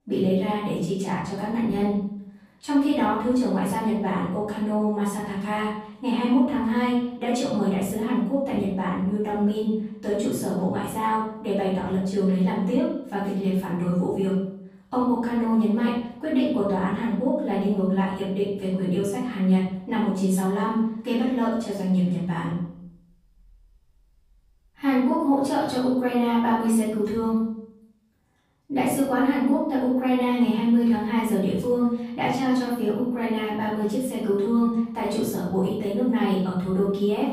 bị lấy ra để chi trả cho các nạn nhân. Trong khi đó, Thứ trưởng Ngoại giao Nhật Bản Okano Masataka ngày 21 tháng 2 đã triệu mời Đại sứ Hàn Quốc tại Nhật Bản Yun dong tới trụ sở Bộ Ngoại giao để bày tỏ lập trường lấy làm tiếc và kịch liệt phản đối vụ việc. Ông Okano nhấn mạnh quyết định của Tòa án Hàn Quốc là đi ngược lại Hiệp định về quyền yêu sách Hàn Nhật năm 1965, gây bất lợi cho doanh nghiệp Nhật Bản. Hàn Quốc hỗ trợ cho Ukraine 30 xe cứu thương Đại sứ quán Hàn Quốc tại Ukraine ngày 20 tháng 2 giờ địa phương đã trao cho phía Ukraine 30 chiếc xe cứu thương tại trụ sở Bộ Y tế nước này ở thủ đô Kiev.